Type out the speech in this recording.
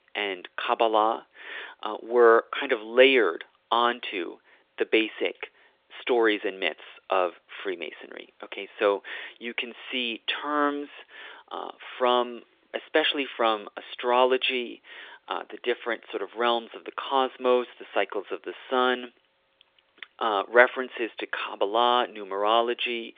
and Kabbalah, uh, were kind of layered onto the basic stories and myths of Freemasonry. Okay, so you can see terms uh, from Especially from astrology, uh, the different sort of realms of the cosmos, the cycles of the sun, uh, references to Kabbalah, numerology,